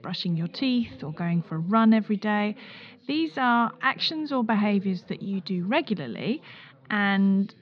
brushing your teeth or going for a run every day, these are actions or behaviours that you do regularly. And